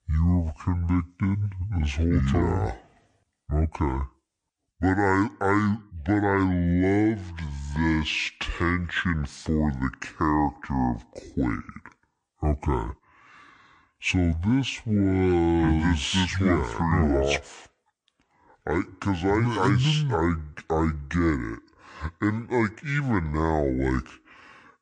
you were convicted this whole yeah. time. Yeah, okay. But I I, but I loved this tension for the character of Quaid. Okay. So this was and this, this yeah, one yeah, threw no, you off. because I I, I, I I get it. And like even now, like